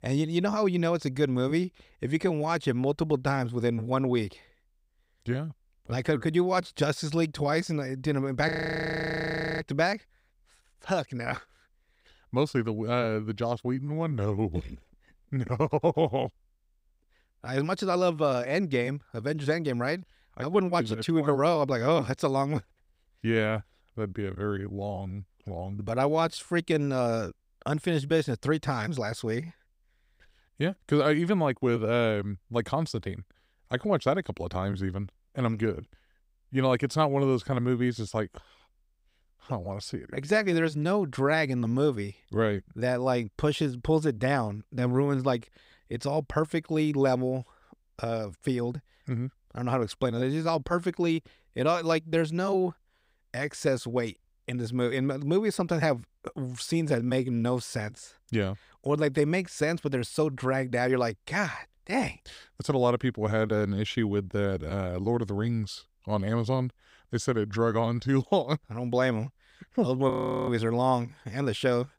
And you, you know how you know it's a good movie if you can watch it multiple times within one week, yeah? Like, could, could you watch Justice League twice and back to back? Fuck No, mostly the uh, the Joss Whedon one, no, no, uh, as much as I love uh, Endgame Avengers Endgame, right? I, I wouldn't watch it two there, in, in a row, I'm like, oh, that's a long one yeah that'd be a very long long but i watched freaking uh unfinished business three times last week yeah because even like with um like constantine i can watch that a couple of times even and i'm good you know like it's not one of those kind of movies it's like i don't want to see it anymore. exactly there's no drag in the movie right that like pushes pulls it down that ruins like it's all perfectly level uh field mm-hmm. i don't know how to explain it it's just all perfectly it all like there's no Excess weight in this movie. And movies sometimes have scenes that make no sense. Yeah. Or like they make sense, but they're so dragged out. You're like, God dang. That's what a lot of people had an issue with. That uh, Lord of the Rings on Amazon. They said it drug on too long. I don't blame them. Those movies are long, and the show,